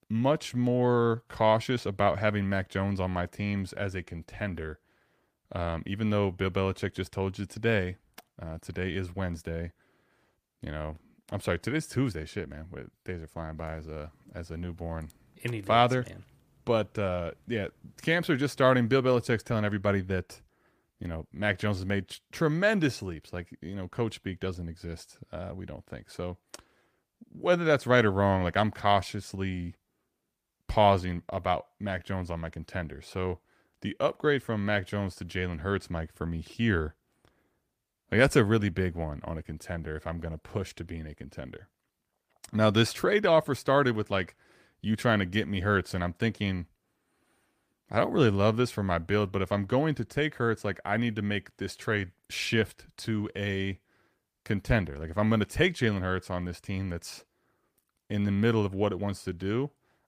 much more cautious about having Mac Jones on my teams as a contender, um, even though Bill Belichick just told you today. Uh, today is Wednesday. You know, I'm sorry. Today's Tuesday. Shit, man. Days are flying by as a as a newborn Any father. Days, but uh, yeah, camps are just starting. Bill Belichick's telling everybody that you know Mac Jones has made t- tremendous leaps. Like you know, Coach speak doesn't exist. Uh, we don't think so. Whether that's right or wrong, like I'm cautiously pausing about Mac Jones on my contender so the upgrade from Mac Jones to Jalen Hurts Mike for me here like that's a really big one on a contender if I'm gonna push to being a contender now this trade offer started with like you trying to get me Hurts and I'm thinking I don't really love this for my build but if I'm going to take Hurts like I need to make this trade shift to a contender like if I'm going to take Jalen Hurts on this team that's in the middle of what it wants to do